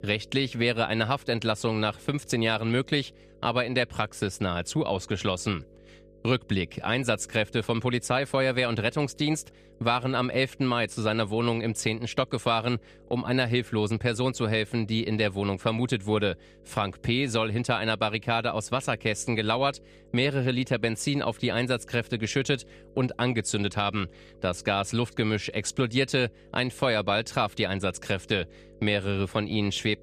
Rechtlich wäre eine Haftentlassung nach 15 Jahren möglich, aber in der Praxis nahezu ausgeschlossen. Rückblick. Einsatzkräfte vom Polizei, Feuerwehr und Rettungsdienst waren am 11. Mai zu seiner Wohnung im 10. Stock gefahren, um einer hilflosen Person zu helfen, die in der Wohnung vermutet wurde. Frank P. soll hinter einer Barrikade aus Wasserkästen gelauert, mehrere Liter Benzin auf die Einsatzkräfte geschüttet und angezündet haben. Das Gas-Luftgemisch explodierte, ein Feuerball traf die Einsatzkräfte mehrere von ihnen